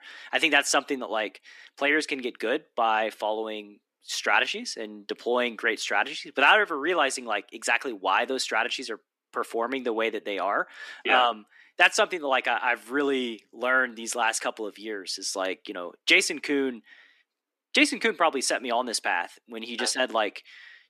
I think that's something that like players can get good by following strategies and deploying great strategies without ever realizing like exactly why those strategies are performing the way that they are. Yeah. Um, that's something that like I, I've really learned these last couple of years is like you know Jason Kuhn, Jason Kuhn probably set me on this path when he just said like